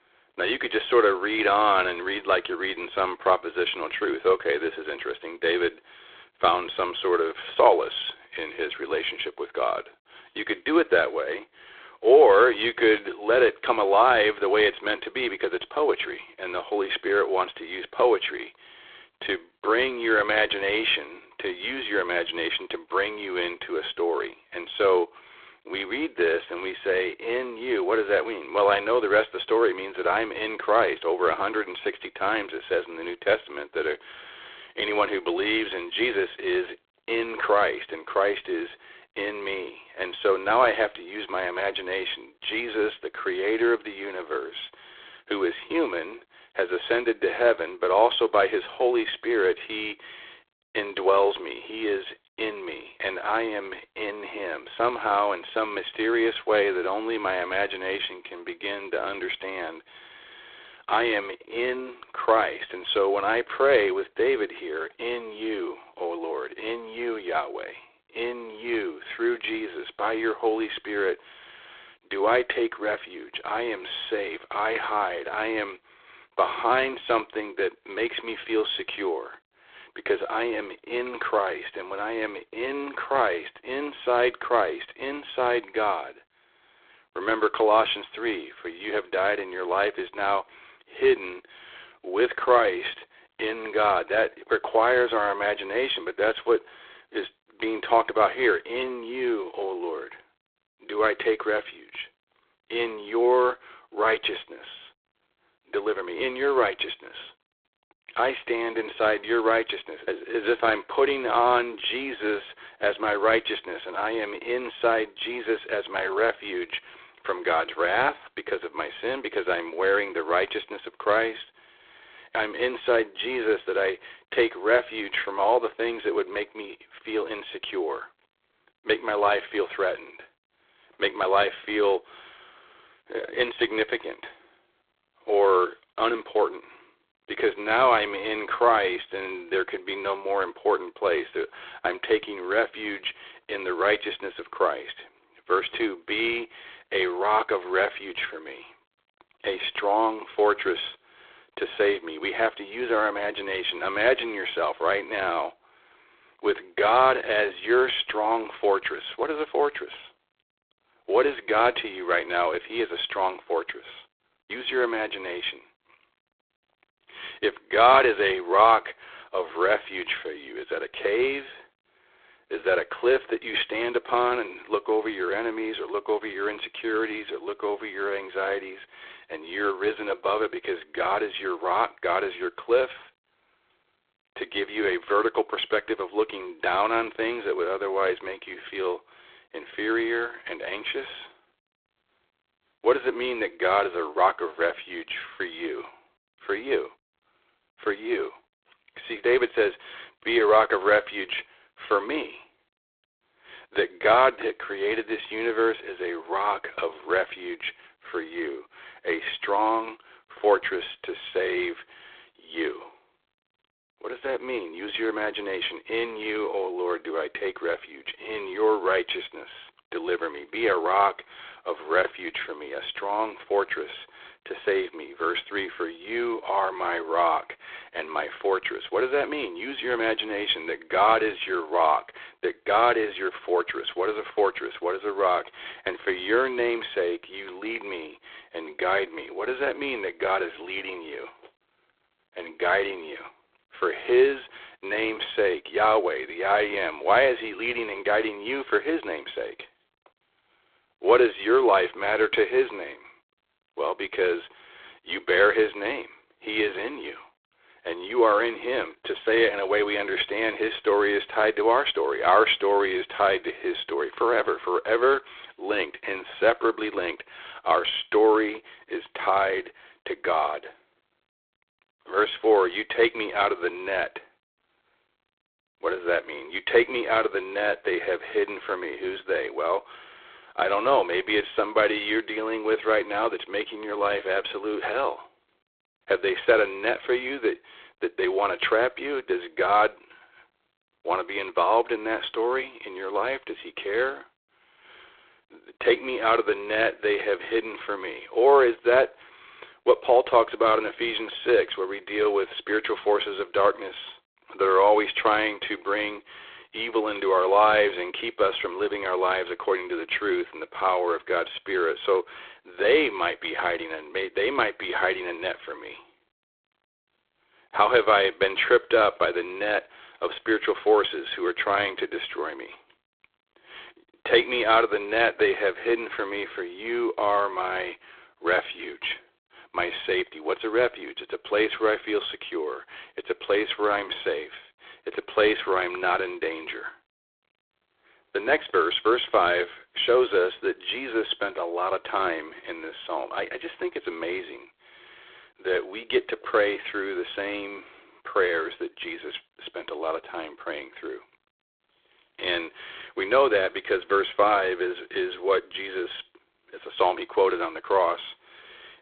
Now you could just sort of read on and read like you're reading some propositional truth. Okay, this is interesting. David found some sort of solace in his relationship with God. You could do it that way, or you could let it come alive the way it's meant to be because it's poetry and the Holy Spirit wants to use poetry. To bring your imagination, to use your imagination to bring you into a story. And so we read this and we say, In you, what does that mean? Well, I know the rest of the story means that I'm in Christ. Over 160 times it says in the New Testament that anyone who believes in Jesus is in Christ, and Christ is in me. And so now I have to use my imagination. Jesus, the creator of the universe, who is human. Has ascended to heaven, but also by his Holy Spirit, he indwells me. He is in me, and I am in him. Somehow, in some mysterious way that only my imagination can begin to understand, I am in Christ. And so when I pray with David here, in you, O Lord, in you, Yahweh, in you, through Jesus, by your Holy Spirit, do I take refuge? I am safe. I hide. I am. Behind something that makes me feel secure because I am in Christ. And when I am in Christ, inside Christ, inside God, remember Colossians 3 For you have died, and your life is now hidden with Christ in God. That requires our imagination, but that's what is being talked about here. In you, O Lord, do I take refuge? In your righteousness. Deliver me in your righteousness. I stand inside your righteousness as, as if I'm putting on Jesus as my righteousness, and I am inside Jesus as my refuge from God's wrath because of my sin, because I'm wearing the righteousness of Christ. I'm inside Jesus that I take refuge from all the things that would make me feel insecure, make my life feel threatened, make my life feel insignificant. Or unimportant, because now I'm in Christ and there could be no more important place. I'm taking refuge in the righteousness of Christ. Verse 2 be a rock of refuge for me, a strong fortress to save me. We have to use our imagination. Imagine yourself right now with God as your strong fortress. What is a fortress? What is God to you right now if He is a strong fortress? Use your imagination. If God is a rock of refuge for you, is that a cave? Is that a cliff that you stand upon and look over your enemies or look over your insecurities or look over your anxieties and you're risen above it because God is your rock, God is your cliff to give you a vertical perspective of looking down on things that would otherwise make you feel inferior and anxious? What does it mean that God is a rock of refuge for you? For you. For you. See, David says, be a rock of refuge for me. That God that created this universe is a rock of refuge for you, a strong fortress to save you. What does that mean? Use your imagination. In you, O oh Lord, do I take refuge. In your righteousness, deliver me. Be a rock of refuge for me, a strong fortress to save me. Verse three, for you are my rock and my fortress. What does that mean? Use your imagination that God is your rock, that God is your fortress. What is a fortress? What is a rock? And for your namesake, you lead me and guide me. What does that mean that God is leading you and guiding you? For his name's sake, Yahweh, the I AM, why is he leading and guiding you for his name's sake? What does your life matter to his name? Well, because you bear his name. He is in you, and you are in him. To say it in a way we understand, his story is tied to our story. Our story is tied to his story. Forever, forever linked, inseparably linked, our story is tied to God. Verse 4, you take me out of the net. What does that mean? You take me out of the net they have hidden for me. Who's they? Well, I don't know. Maybe it's somebody you're dealing with right now that's making your life absolute hell. Have they set a net for you that, that they want to trap you? Does God want to be involved in that story in your life? Does he care? Take me out of the net they have hidden for me. Or is that. What Paul talks about in Ephesians six, where we deal with spiritual forces of darkness that are always trying to bring evil into our lives and keep us from living our lives according to the truth and the power of God's Spirit, so they might be hiding a they might be hiding a net for me. How have I been tripped up by the net of spiritual forces who are trying to destroy me? Take me out of the net they have hidden for me, for you are my refuge. My safety. What's a refuge? It's a place where I feel secure. It's a place where I'm safe. It's a place where I'm not in danger. The next verse, verse 5, shows us that Jesus spent a lot of time in this psalm. I, I just think it's amazing that we get to pray through the same prayers that Jesus spent a lot of time praying through. And we know that because verse 5 is, is what Jesus, it's a psalm he quoted on the cross